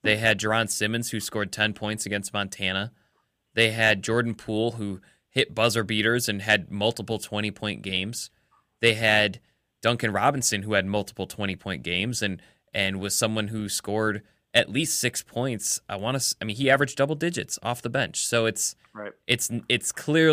they had Jaron Simmons who scored 10 points against Montana. They had Jordan Poole who hit buzzer beaters and had multiple 20-point games. They had Duncan Robinson who had multiple 20-point games and and was someone who scored at least 6 points. I want to I mean he averaged double digits off the bench. So it's right. it's it's